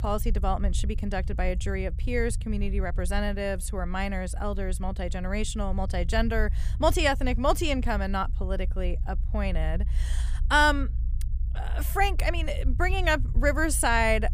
policy development should be conducted by a jury of peers, community representatives who are minors, elders, multi generational, multi gender, multi ethnic, multi income, and not politically appointed. Um, uh, Frank, I mean, bringing up Riverside,